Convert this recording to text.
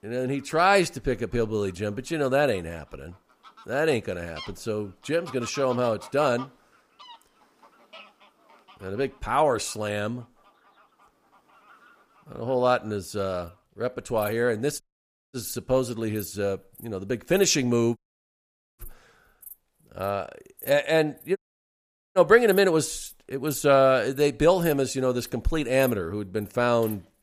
and then he tries to pick up hillbilly Jim, but you know that ain't happening, that ain't going to happen. So Jim's going to show him how it's done, and a big power slam. Not a whole lot in his uh, repertoire here, and this is supposedly his, uh, you know, the big finishing move. Uh, and you know bringing him in it was it was uh, they bill him as you know this complete amateur who had been found